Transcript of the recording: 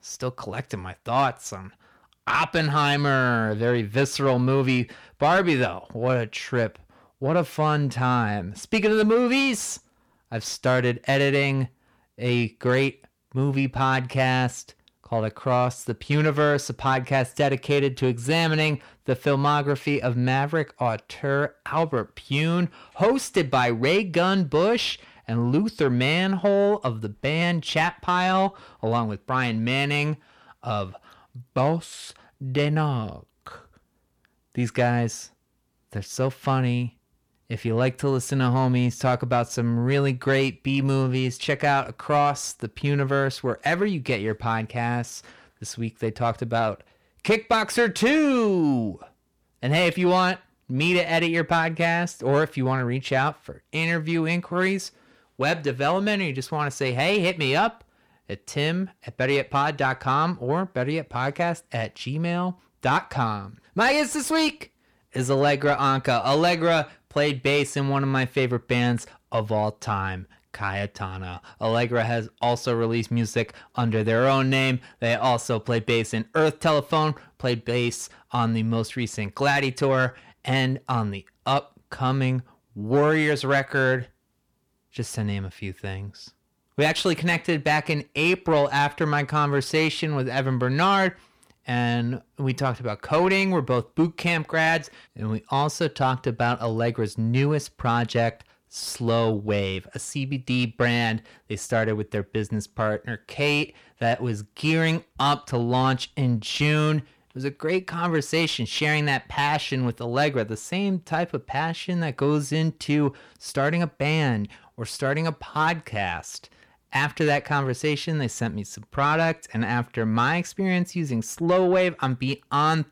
Still collecting my thoughts on Oppenheimer. A very visceral movie. Barbie though, what a trip. What a fun time. Speaking of the movies, I've started editing a great movie podcast. Called Across the Puniverse, a podcast dedicated to examining the filmography of maverick auteur Albert Pune, hosted by Ray Gunn-Bush and Luther Manhole of the band Chatpile, along with Brian Manning of Boss Denog. These guys, they're so funny. If you like to listen to homies talk about some really great B movies, check out across the Puniverse, wherever you get your podcasts. This week they talked about Kickboxer 2. And hey, if you want me to edit your podcast, or if you want to reach out for interview inquiries, web development, or you just want to say hey, hit me up at tim at betteryetpod.com or betteryetpodcast at gmail.com. My guest this week is Allegra Anka. Allegra Played bass in one of my favorite bands of all time, Cayetana. Allegra has also released music under their own name. They also played bass in Earth Telephone, played bass on the most recent Gladiator, and on the upcoming Warriors record, just to name a few things. We actually connected back in April after my conversation with Evan Bernard and we talked about coding we're both boot camp grads and we also talked about allegra's newest project slow wave a cbd brand they started with their business partner kate that was gearing up to launch in june it was a great conversation sharing that passion with allegra the same type of passion that goes into starting a band or starting a podcast after that conversation, they sent me some product. And after my experience using Slow Wave, I'm beyond